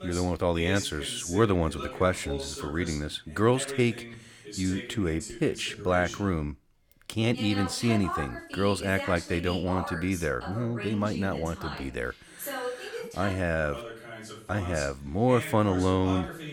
you're the one with all the answers we're the ones with the questions if we're reading this girls take you to a pitch black room can't even see anything girls act like they don't want to be there well they might not want to be there i have i have more fun alone.